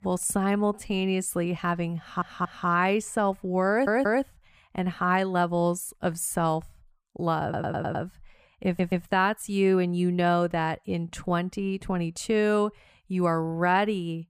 while simultaneously having high self worth and high levels of self love. If that's you and you know that in 2022 you are ready